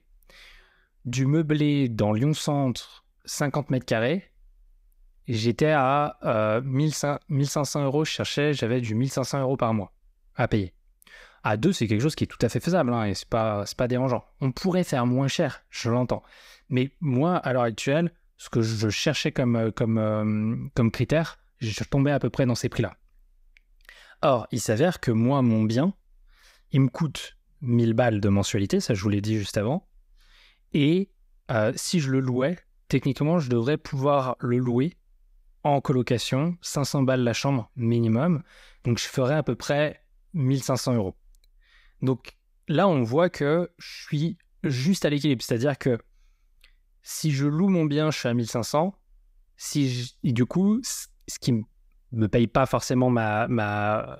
Du meublé dans Lyon-Centre, 50 mètres carrés, j'étais à euh, 1500, 1500 euros, je cherchais, j'avais du 1500 euros par mois à payer. À deux, c'est quelque chose qui est tout à fait faisable hein, et c'est pas, c'est pas dérangeant. On pourrait faire moins cher, je l'entends. Mais moi, à l'heure actuelle, ce que je cherchais comme, comme, comme critère, je suis tombé à peu près dans ces prix-là. Or, il s'avère que moi, mon bien, il me coûte 1000 balles de mensualité, ça je vous l'ai dit juste avant. Et euh, si je le louais, techniquement, je devrais pouvoir le louer en colocation, 500 balles la chambre minimum. Donc je ferais à peu près 1500 euros. Donc là, on voit que je suis juste à l'équilibre, c'est-à-dire que. Si je loue mon bien, je suis à 1500. Si je, du coup, ce qui ne me paye pas forcément ma, ma,